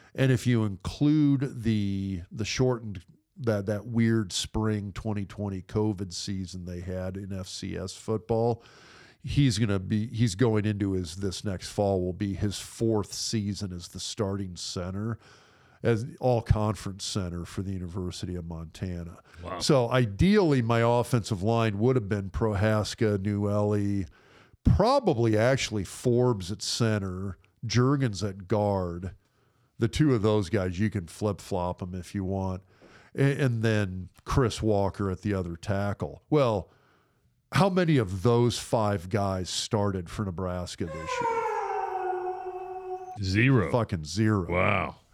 And if you include the, the shortened that, that weird spring twenty twenty COVID season they had in FCS football, he's going be he's going into his this next fall will be his fourth season as the starting center, as all conference center for the University of Montana. Wow. So ideally my offensive line would have been Prohaska, New probably actually Forbes at center, Jurgens at guard. The two of those guys, you can flip flop them if you want, and then Chris Walker at the other tackle. Well, how many of those five guys started for Nebraska this year? Zero, fucking zero. Wow.